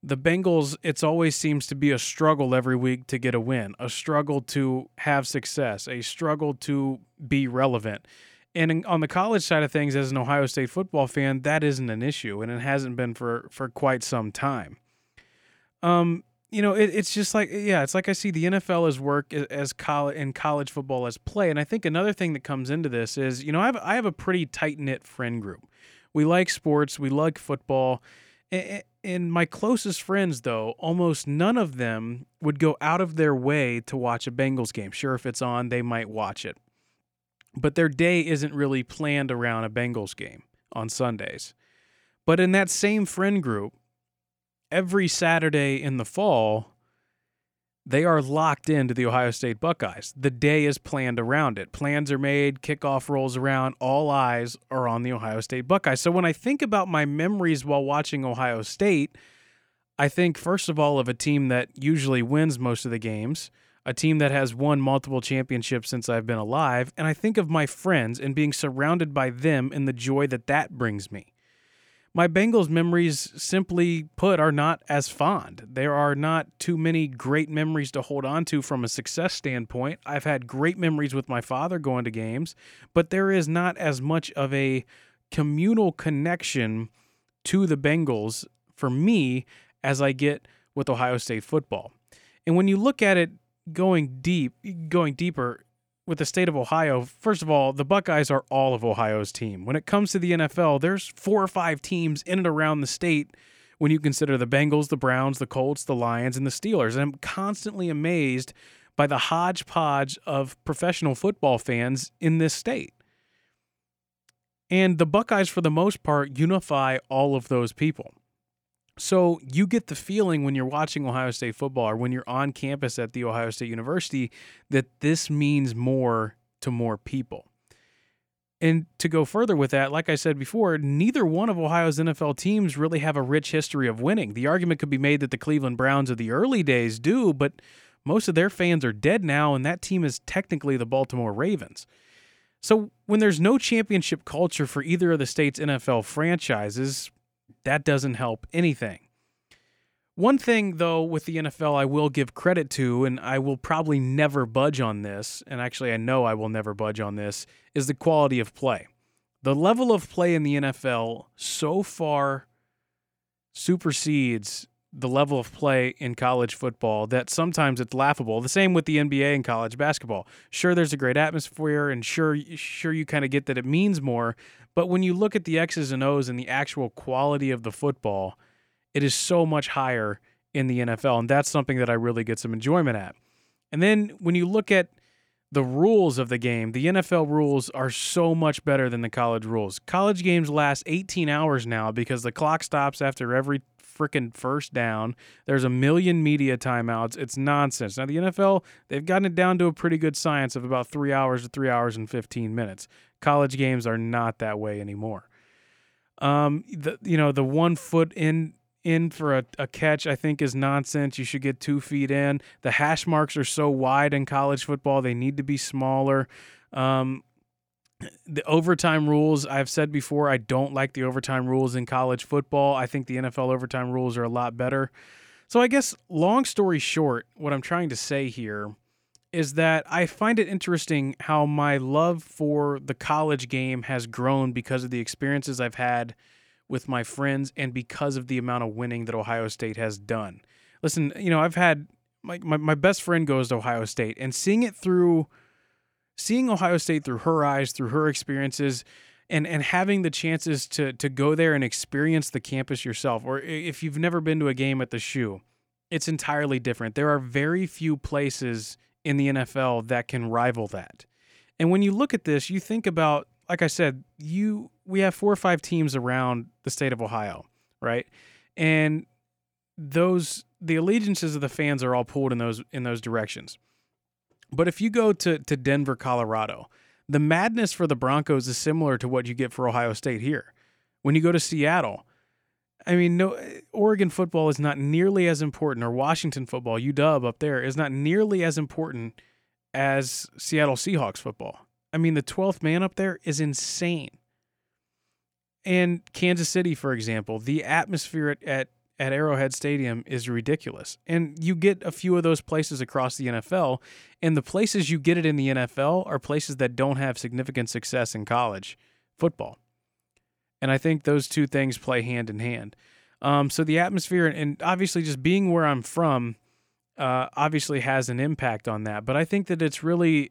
the Bengals, it always seems to be a struggle every week to get a win, a struggle to have success, a struggle to be relevant. And on the college side of things, as an Ohio State football fan, that isn't an issue, and it hasn't been for, for quite some time. Um, you know, it, it's just like, yeah, it's like I see the NFL as work in as college, college football as play. And I think another thing that comes into this is, you know, I have, I have a pretty tight knit friend group. We like sports, we like football. And, and my closest friends, though, almost none of them would go out of their way to watch a Bengals game. Sure, if it's on, they might watch it. But their day isn't really planned around a Bengals game on Sundays. But in that same friend group, every Saturday in the fall, they are locked into the Ohio State Buckeyes. The day is planned around it. Plans are made, kickoff rolls around, all eyes are on the Ohio State Buckeyes. So when I think about my memories while watching Ohio State, I think, first of all, of a team that usually wins most of the games a team that has won multiple championships since I've been alive and I think of my friends and being surrounded by them and the joy that that brings me. My Bengals memories simply put are not as fond. There are not too many great memories to hold on to from a success standpoint. I've had great memories with my father going to games, but there is not as much of a communal connection to the Bengals for me as I get with Ohio State football. And when you look at it, going deep going deeper with the state of ohio first of all the buckeyes are all of ohio's team when it comes to the nfl there's four or five teams in and around the state when you consider the bengals the browns the colts the lions and the steelers and i'm constantly amazed by the hodgepodge of professional football fans in this state and the buckeyes for the most part unify all of those people so, you get the feeling when you're watching Ohio State football or when you're on campus at the Ohio State University that this means more to more people. And to go further with that, like I said before, neither one of Ohio's NFL teams really have a rich history of winning. The argument could be made that the Cleveland Browns of the early days do, but most of their fans are dead now, and that team is technically the Baltimore Ravens. So, when there's no championship culture for either of the state's NFL franchises, that doesn't help anything. One thing though with the NFL I will give credit to and I will probably never budge on this and actually I know I will never budge on this is the quality of play. The level of play in the NFL so far supersedes the level of play in college football that sometimes it's laughable. The same with the NBA and college basketball. Sure there's a great atmosphere and sure sure you kind of get that it means more. But when you look at the X's and O's and the actual quality of the football, it is so much higher in the NFL. And that's something that I really get some enjoyment at. And then when you look at the rules of the game, the NFL rules are so much better than the college rules. College games last 18 hours now because the clock stops after every. Freaking first down. There's a million media timeouts. It's nonsense. Now the NFL, they've gotten it down to a pretty good science of about three hours to three hours and fifteen minutes. College games are not that way anymore. Um, the you know, the one foot in in for a, a catch, I think, is nonsense. You should get two feet in. The hash marks are so wide in college football, they need to be smaller. Um the overtime rules I've said before I don't like the overtime rules in college football. I think the NFL overtime rules are a lot better. So I guess long story short, what I'm trying to say here is that I find it interesting how my love for the college game has grown because of the experiences I've had with my friends and because of the amount of winning that Ohio State has done. Listen, you know, I've had my my, my best friend goes to Ohio State and seeing it through Seeing Ohio State through her eyes, through her experiences, and and having the chances to, to go there and experience the campus yourself. Or if you've never been to a game at the shoe, it's entirely different. There are very few places in the NFL that can rival that. And when you look at this, you think about, like I said, you we have four or five teams around the state of Ohio, right? And those the allegiances of the fans are all pulled in those in those directions. But if you go to to Denver, Colorado, the madness for the Broncos is similar to what you get for Ohio State here. When you go to Seattle, I mean no Oregon football is not nearly as important or Washington football you dub up there is not nearly as important as Seattle Seahawks football. I mean the 12th man up there is insane. And Kansas City, for example, the atmosphere at, at at arrowhead stadium is ridiculous and you get a few of those places across the nfl and the places you get it in the nfl are places that don't have significant success in college football and i think those two things play hand in hand um, so the atmosphere and obviously just being where i'm from uh, obviously has an impact on that but i think that it's really